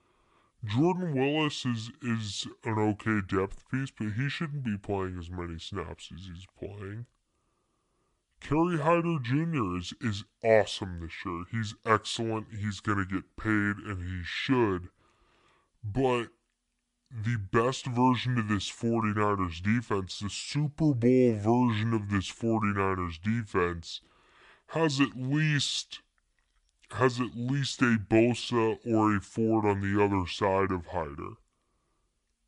Jordan Willis is, is an okay depth piece, but he shouldn't be playing as many snaps as he's playing. Kerry Hyder jr. Is, is awesome this year. He's excellent. He's going to get paid and he should, but, the best version of this 49ers defense, the Super Bowl version of this 49ers defense, has at least has at least a Bosa or a Ford on the other side of Hyder.